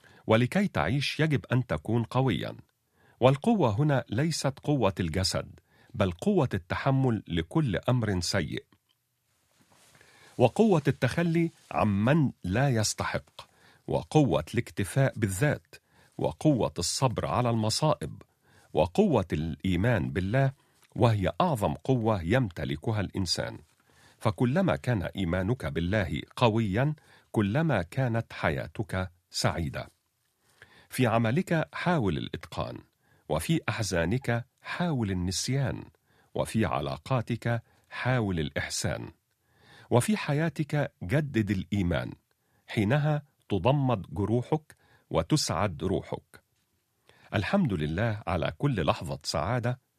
ولكي تعيش يجب أن تكون قويا، والقوة هنا ليست قوة الجسد، بل قوة التحمل لكل أمر سيء، وقوة التخلي عمن لا يستحق، وقوة الاكتفاء بالذات. وقوه الصبر على المصائب وقوه الايمان بالله وهي اعظم قوه يمتلكها الانسان فكلما كان ايمانك بالله قويا كلما كانت حياتك سعيده في عملك حاول الاتقان وفي احزانك حاول النسيان وفي علاقاتك حاول الاحسان وفي حياتك جدد الايمان حينها تضمد جروحك وتسعد روحك الحمد لله على كل لحظه سعاده